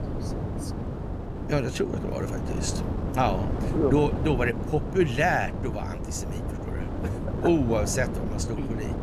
Ja, jag tror att det var det faktiskt. Ja, då, då var det populärt att vara antisemit, förstår du. Oavsett var man stod